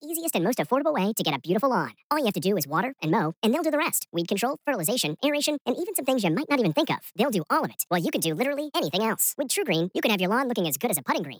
easiest and most affordable way to get a beautiful lawn. All you have to do is water and mow, and they'll do the rest: weed control, fertilization, aeration, and even some things you might not even think of. They'll do all of it, while well, you can do literally anything else. With True Green, you can have your lawn looking as good as a putting